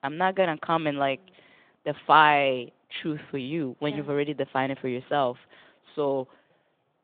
I'm not gonna come and like defy truth for you when yeah. you've already defined it for yourself. So